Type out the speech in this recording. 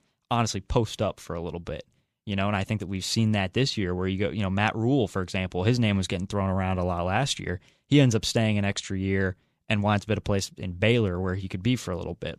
honestly post up for a little bit. You know, and I think that we've seen that this year where you go, you know, Matt Rule, for example, his name was getting thrown around a lot last year. He ends up staying an extra year and wants a bit of place in Baylor where he could be for a little bit.